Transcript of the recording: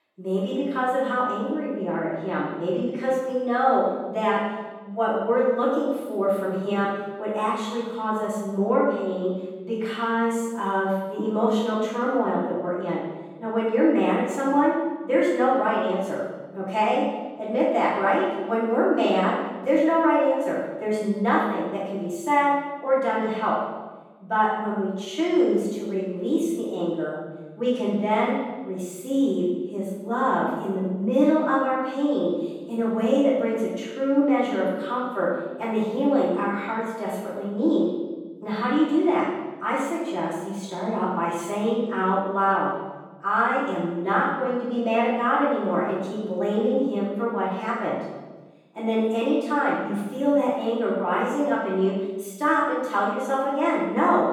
Maybe because of how angry we are at Him. Maybe because we know that what we're looking for from Him would actually cause us more pain because of the emotional turmoil that we're in. Now, when you're mad at someone, there's no right answer, okay? Admit that, right? When we're mad, there's no right answer. There's nothing that can be said or done to help. But when we choose to release the anger, we can then receive His love in the middle of our pain in a way that brings a true measure of comfort and the healing our hearts desperately need. Now, how do you do that? I suggest you start out by saying out loud. I am not going to be mad at God anymore and keep blaming Him for what happened. And then, anytime you feel that anger rising up in you, stop and tell yourself again no,